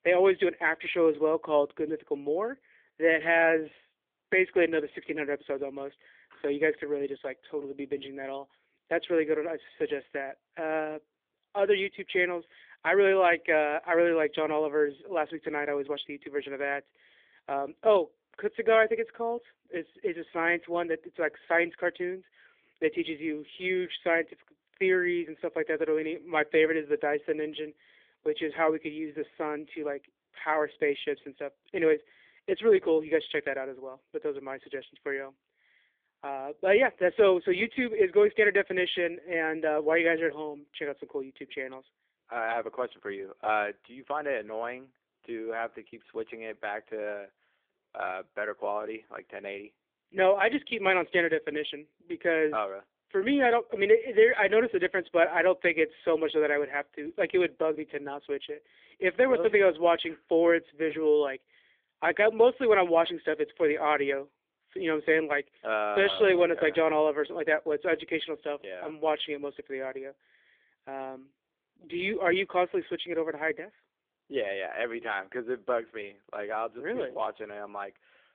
They always do an after show as well called Good Mythical More that has mm-hmm. basically another 1,600 episodes almost. So you guys could really just like totally be binging that all. That's really good. And I suggest that. Uh... Other YouTube channels. I really like uh I really like John Oliver's Last Week Tonight. I always watch the YouTube version of that. Um oh Kutzigar, I think it's called. It's it's a science one that it's like science cartoons that teaches you huge scientific theories and stuff like that that are really neat My favorite is the Dyson engine, which is how we could use the sun to like power spaceships and stuff. Anyways, it's really cool. You guys should check that out as well. But those are my suggestions for y'all. Uh, but yeah, that's so so YouTube is going standard definition, and uh, while you guys are at home, check out some cool YouTube channels. I have a question for you. Uh, do you find it annoying to have to keep switching it back to uh, better quality, like 1080? No, I just keep mine on standard definition because oh, really? for me, I don't. I mean, it, it, there I notice the difference, but I don't think it's so much so that I would have to like it would bug me to not switch it. If there was really? something I was watching for its visual, like I got mostly when I'm watching stuff, it's for the audio. You know what I'm saying, like uh, especially when okay. it's like John Oliver or something like that. What's educational stuff? Yeah. I'm watching it mostly for the audio. Um, do you are you constantly switching it over to high def? Yeah, yeah, every time because it bugs me. Like I'll just really? be watching it. I'm like,